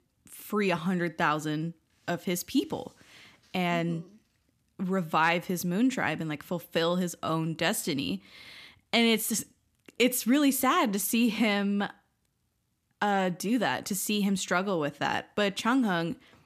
free a hundred thousand of his people, and. Mm-hmm revive his moon tribe and like fulfill his own destiny. And it's just, it's really sad to see him uh do that, to see him struggle with that. But Chang Hung